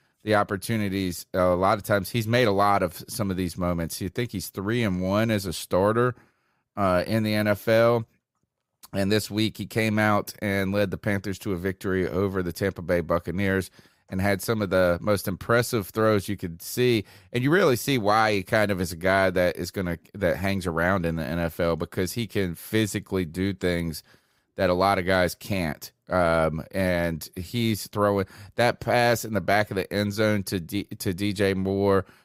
the opportunities, uh, a lot of times he's made a lot of some of these moments. You think he's three and one as a starter uh, in the NFL, and this week he came out and led the Panthers to a victory over the Tampa Bay Buccaneers and had some of the most impressive throws you could see. And you really see why he kind of is a guy that is gonna that hangs around in the NFL because he can physically do things. That a lot of guys can't, um, and he's throwing that pass in the back of the end zone to D- to DJ Moore,